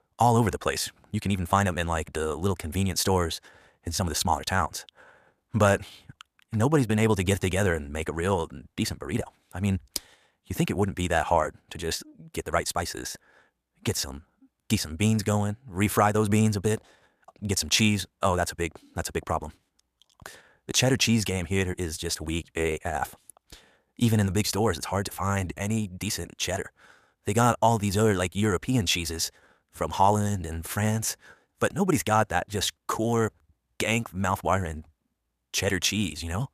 all over the place. You can even find them in like the little convenience stores in some of the smaller towns. But nobody's been able to get together and make a real decent burrito. I mean, you think it wouldn't be that hard to just get the right spices get some get some beans going refry those beans a bit get some cheese oh that's a big that's a big problem the cheddar cheese game here is just weak AF. even in the big stores it's hard to find any decent cheddar they got all these other like european cheeses from Holland and France. But nobody's got that just core, gank mouth wire and cheddar cheese, you know?